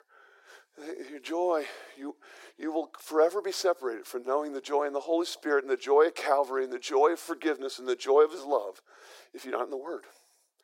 Your joy, you, you will forever be separated from knowing the joy in the Holy Spirit and the joy of Calvary and the joy of forgiveness and the joy of his love if you're not in the Word.